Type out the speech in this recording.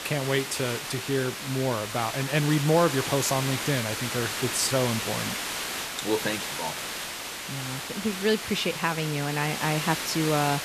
can't wait to to hear more about and, and read more of your posts on LinkedIn I think are it's so important. Well thank you Paul yeah we really appreciate having you and I, I have to uh, uh,